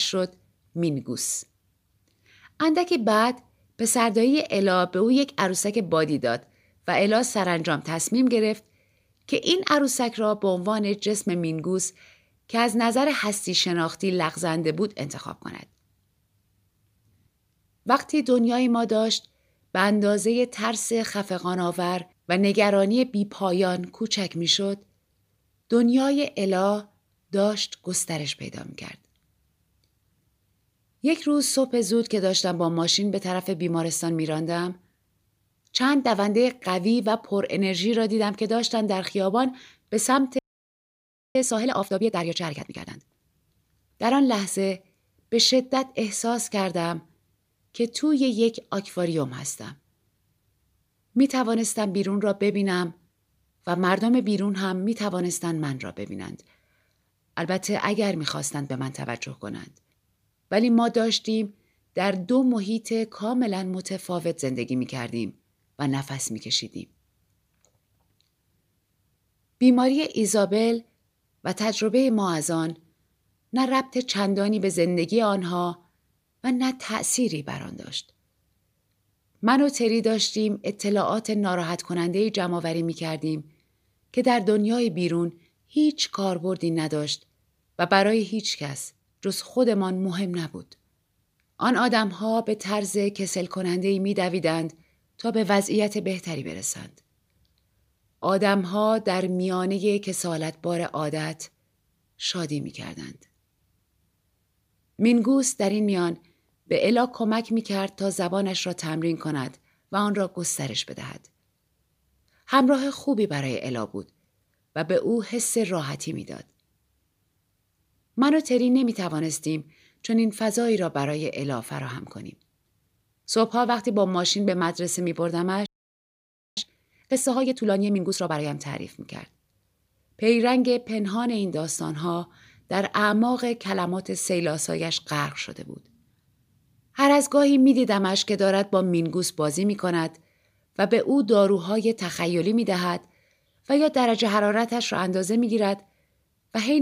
شد مینگوس. اندکی بعد به سردایی الا به او یک عروسک بادی داد و الا سرانجام تصمیم گرفت که این عروسک را به عنوان جسم مینگوس که از نظر هستی شناختی لغزنده بود انتخاب کند. وقتی دنیای ما داشت به اندازه ترس خفقان آور و نگرانی بی پایان کوچک میشد، دنیای اله داشت گسترش پیدا می کرد. یک روز صبح زود که داشتم با ماشین به طرف بیمارستان می راندم، چند دونده قوی و پر انرژی را دیدم که داشتن در خیابان به سمت ساحل آفتابی دریاچه حرکت می کردند. در آن لحظه به شدت احساس کردم که توی یک آکواریوم هستم. می توانستم بیرون را ببینم و مردم بیرون هم می من را ببینند. البته اگر می به من توجه کنند. ولی ما داشتیم در دو محیط کاملا متفاوت زندگی می کردیم و نفس می کشیدیم. بیماری ایزابل و تجربه ما از آن نه ربط چندانی به زندگی آنها و نه تأثیری بر آن داشت. من و تری داشتیم اطلاعات ناراحت کننده جمع می کردیم که در دنیای بیرون هیچ کاربردی نداشت و برای هیچ کس جز خودمان مهم نبود. آن آدمها به طرز کسل کننده می دویدند تا به وضعیت بهتری برسند. آدمها در میانه کسالت بار عادت شادی می کردند. مینگوس در این میان به الا کمک می کرد تا زبانش را تمرین کند و آن را گسترش بدهد. همراه خوبی برای الا بود و به او حس راحتی میداد. داد. من و تری نمی توانستیم چون این فضایی را برای الا فراهم کنیم. صبحها وقتی با ماشین به مدرسه می بردمش، قصه های طولانی مینگوس را برایم تعریف می کرد. پیرنگ پنهان این داستان ها در اعماق کلمات سیلاسایش غرق شده بود. هر از گاهی می دیدمش که دارد با مینگوس بازی می کند و به او داروهای تخیلی می دهد و یا درجه حرارتش را اندازه می گیرد و